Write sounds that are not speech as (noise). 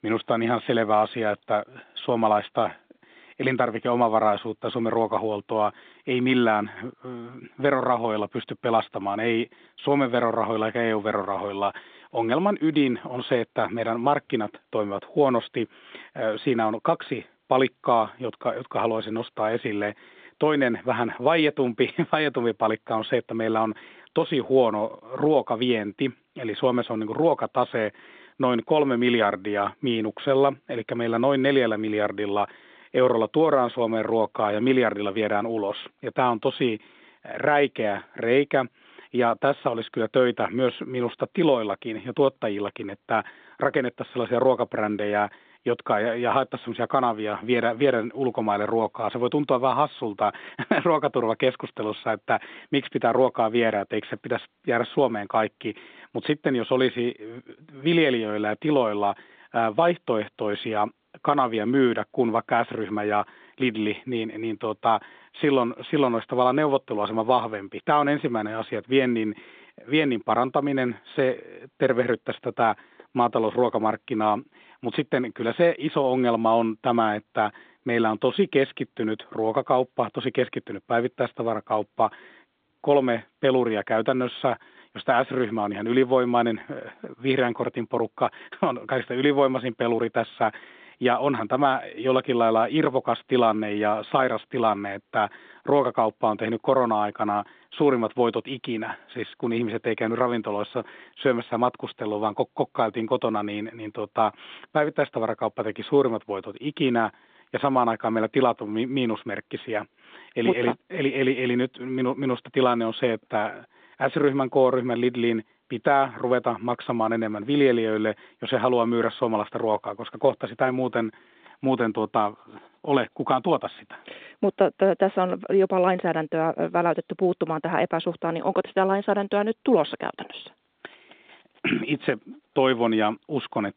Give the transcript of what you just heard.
Minusta on ihan selvä asia, että suomalaista Elintarvike, omavaraisuutta ja Suomen ruokahuoltoa ei millään verorahoilla pysty pelastamaan. Ei Suomen verorahoilla eikä EU-verorahoilla. Ongelman ydin on se, että meidän markkinat toimivat huonosti. Siinä on kaksi palikkaa, jotka, jotka haluaisin nostaa esille. Toinen vähän vaietumpi palikka on se, että meillä on tosi huono ruokavienti. Eli Suomessa on niin kuin ruokatase noin kolme miljardia miinuksella, eli meillä noin 4 miljardilla – Eurolla tuodaan Suomeen ruokaa ja miljardilla viedään ulos. Ja tämä on tosi räikeä reikä. Ja tässä olisi kyllä töitä myös minusta tiloillakin ja tuottajillakin, – että rakennettaisiin sellaisia ruokabrändejä jotka, ja haettaisiin semmoisia kanavia viedä, viedä ulkomaille ruokaa. Se voi tuntua vähän hassulta (laughs) ruokaturvakeskustelussa, että miksi pitää ruokaa viedä. Eikö se pitäisi jäädä Suomeen kaikki? Mutta sitten jos olisi viljelijöillä ja tiloilla vaihtoehtoisia – kanavia myydä kuin vaikka S-ryhmä ja Lidli, niin, niin tuota, silloin, silloin olisi tavallaan neuvotteluasema vahvempi. Tämä on ensimmäinen asia, että viennin, viennin parantaminen, se tervehdyttäisi tätä maatalousruokamarkkinaa, mutta sitten kyllä se iso ongelma on tämä, että meillä on tosi keskittynyt ruokakauppa, tosi keskittynyt päivittäistä varakauppaa, kolme peluria käytännössä, josta S-ryhmä on ihan ylivoimainen, vihreän kortin porukka on kaikista ylivoimaisin peluri tässä, ja onhan tämä jollakin lailla irvokas tilanne ja sairas tilanne, että ruokakauppa on tehnyt korona-aikana suurimmat voitot ikinä. Siis kun ihmiset ei käynyt ravintoloissa syömässä ja matkustellut, vaan kokkailtiin kotona, niin, niin tuota, päivittäistavarakauppa teki suurimmat voitot ikinä. Ja samaan aikaan meillä tilat on mi- miinusmerkkisiä. Eli, Mutta. Eli, eli, eli, eli nyt minusta tilanne on se, että S-ryhmän, K-ryhmän, Lidlin – Pitää ruveta maksamaan enemmän viljelijöille, jos he haluaa myydä suomalaista ruokaa, koska kohta sitä ei muuten, muuten tuota, ole kukaan tuota sitä. Mutta t- tässä on jopa lainsäädäntöä väläytetty puuttumaan tähän epäsuhtaan, niin onko sitä lainsäädäntöä nyt tulossa käytännössä? Itse toivon ja uskon,